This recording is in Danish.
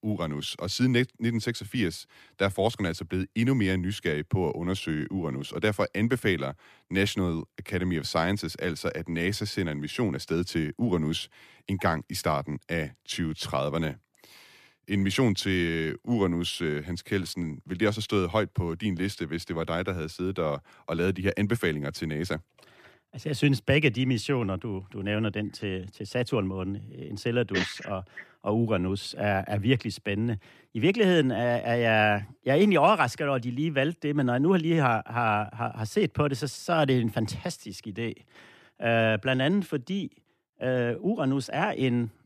Uranus, og siden 1986 der er forskerne altså blevet endnu mere nysgerrige på at undersøge Uranus, og derfor anbefaler National Academy of Sciences altså, at NASA sender en mission afsted til Uranus en gang i starten af 2030'erne. En mission til Uranus, Hans Kjeldsen, ville det også have stået højt på din liste, hvis det var dig, der havde siddet og lavet de her anbefalinger til NASA? Altså jeg synes begge de missioner, du du nævner den til til Saturn Enceladus og og Uranus, er er virkelig spændende. I virkeligheden er, er jeg jeg er egentlig overrasket over at de lige valgt det, men når jeg nu lige har lige har, har har set på det, så så er det en fantastisk idé. Uh, blandt andet fordi uh, Uranus er en